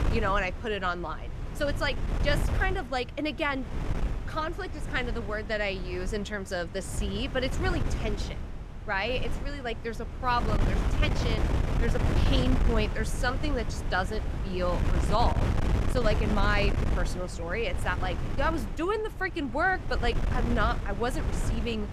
You know, and I put it online. So it's like just kind of like, and again, conflict is kind of the word that I use in terms of the C, but it's really tension. Right? right it's really like there's a problem there's tension there's a pain point there's something that just doesn't feel resolved so like in my personal story it's that like i was doing the freaking work but like i'm not i wasn't receiving